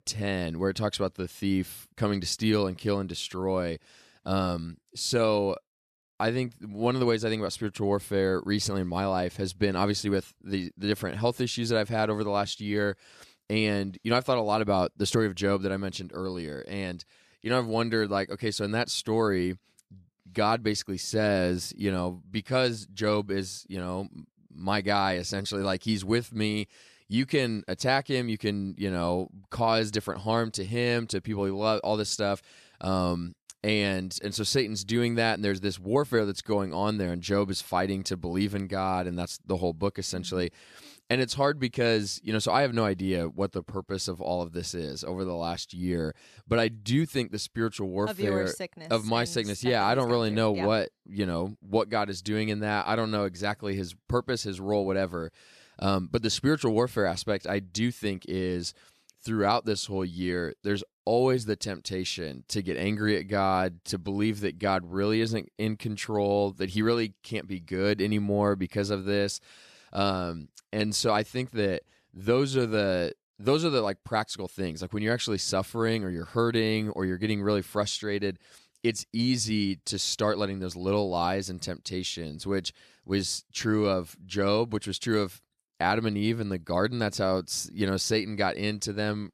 10, where it talks about the thief coming to steal and kill and destroy. Um, so, I think one of the ways I think about spiritual warfare recently in my life has been obviously with the, the different health issues that I've had over the last year. And, you know, I've thought a lot about the story of Job that I mentioned earlier. And, you know, I've wondered, like, okay, so in that story, God basically says, you know, because Job is, you know, my guy essentially like he's with me. You can attack him, you can, you know, cause different harm to him, to people he loves all this stuff. Um and and so Satan's doing that and there's this warfare that's going on there and Job is fighting to believe in God and that's the whole book essentially and it's hard because you know so i have no idea what the purpose of all of this is over the last year but i do think the spiritual warfare of, your sickness, of my sickness, sickness yeah i don't really know yeah. what you know what god is doing in that i don't know exactly his purpose his role whatever um, but the spiritual warfare aspect i do think is throughout this whole year there's always the temptation to get angry at god to believe that god really isn't in control that he really can't be good anymore because of this um and so i think that those are the those are the like practical things like when you're actually suffering or you're hurting or you're getting really frustrated it's easy to start letting those little lies and temptations which was true of job which was true of adam and eve in the garden that's how it's you know satan got into them